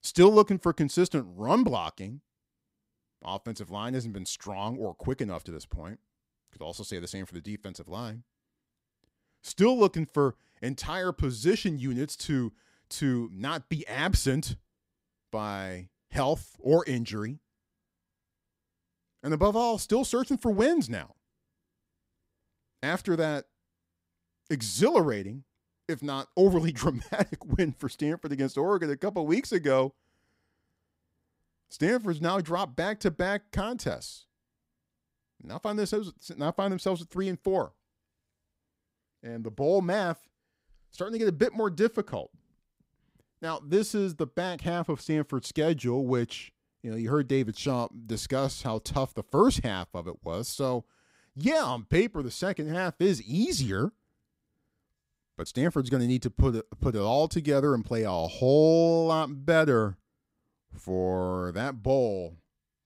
Still looking for consistent run blocking. Offensive line hasn't been strong or quick enough to this point. Could also say the same for the defensive line. Still looking for entire position units to to not be absent by health or injury and above all still searching for wins now after that exhilarating if not overly dramatic win for Stanford against Oregon a couple weeks ago Stanford's now dropped back to back contests now find, find themselves at 3 and 4 and the bowl math starting to get a bit more difficult. Now, this is the back half of Stanford's schedule, which, you know, you heard David Shaw discuss how tough the first half of it was. So, yeah, on paper the second half is easier, but Stanford's going to need to put it, put it all together and play a whole lot better for that bowl